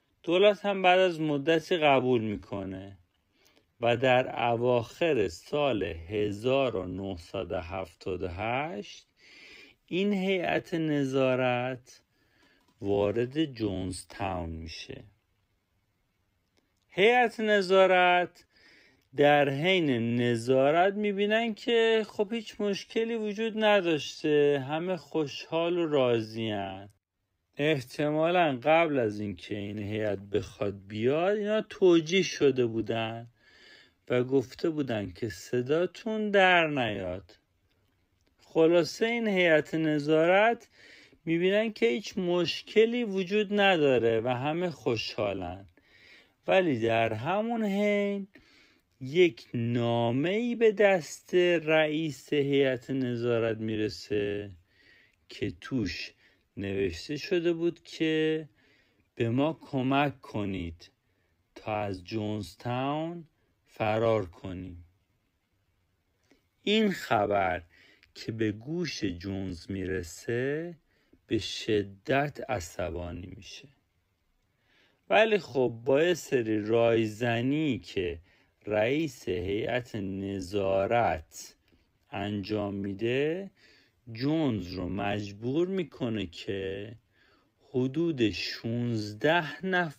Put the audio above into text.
دولت هم بعد از مدتی قبول میکنه و در اواخر سال 1978 این هیئت نظارت وارد جونز تاون میشه. هیئت نظارت در حین نظارت میبینن که خب هیچ مشکلی وجود نداشته، همه خوشحال و راضین. احتمالا قبل از اینکه این هیئت این بخواد بیاد، اینا توجیه شده بودن و گفته بودن که صداتون در نیاد. خلاصه این هیئت نظارت میبینن که هیچ مشکلی وجود نداره و همه خوشحالن. ولی در همون حین یک نامه ای به دست رئیس هیئت نظارت میرسه که توش نوشته شده بود که به ما کمک کنید تا از جونز تاون فرار کنیم این خبر که به گوش جونز میرسه به شدت عصبانی میشه ولی خب با یه سری رایزنی که رئیس هیئت نظارت انجام میده جونز رو مجبور میکنه که حدود 16